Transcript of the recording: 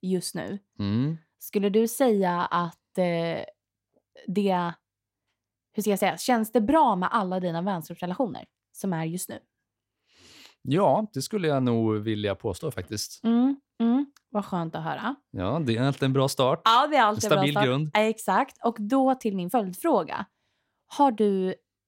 just nu, mm. skulle du säga att eh, det... Hur ska jag säga? Känns det bra med alla dina vänskapsrelationer som är just nu? Ja, det skulle jag nog vilja påstå faktiskt. Mm, mm. Vad skönt att höra. Ja, det är alltid en bra start. Ja, det är alltid en stabil start. grund. Exakt. Och då till min följdfråga. Har du